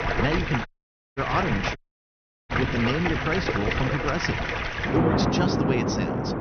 Now you can call your auto insurance with the Name Your Price tool from Progressive. It works just the way it sounds.